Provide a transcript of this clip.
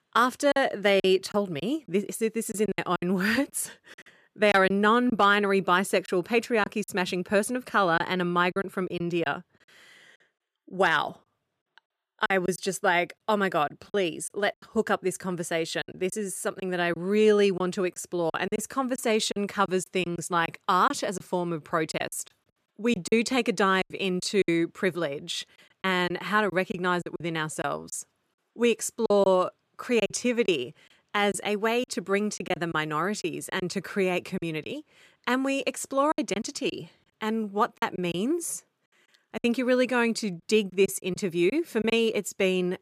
After they told me, this this is in their own words, they are a non-binary, bisexual, patriarchy smashing person of colour and a migrant from India. Wow. I was just like, oh my god, please, let's hook up this conversation. This is something that I really want to explore. And this conversation covers things like art as a form of protest. We do take a dive into privilege and how to recognise it within ourselves. We explore Creativity as a way to bring together minorities and to create community. And we explore identity and what that means. I think you're really going to dig this interview. For me, it's been,